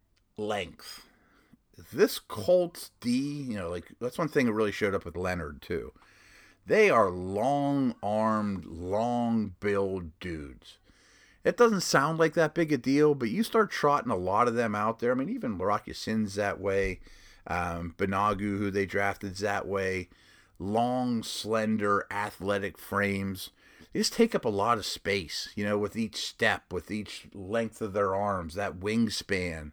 length. This Colts D, you know, like that's one thing that really showed up with Leonard, too. They are long armed, long billed dudes. It doesn't sound like that big a deal, but you start trotting a lot of them out there. I mean, even Laraki Sin's that way, um, Benogu, who they drafted that way, long, slender, athletic frames. They just take up a lot of space, you know, with each step, with each length of their arms, that wingspan,